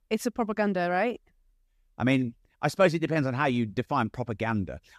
it's a propaganda, right? I mean, I suppose it depends on how you define propaganda.